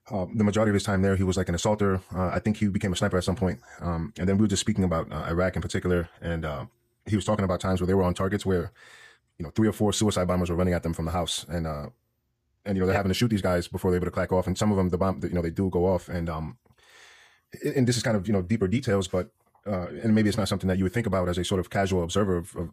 Uh, the majority of his time there he was like an assaulter. Uh, I think he became a sniper at some point um and then we were just speaking about uh Iraq in particular and um, uh, he was talking about times where they were on targets where you know three or four suicide bombers were running at them from the house and uh and you know they 're yeah. having to shoot these guys before they're able to clack off, and some of them the bomb the, you know they do go off and um and this is kind of you know deeper details but uh and maybe it's not something that you would think about as a sort of casual observer of, of uh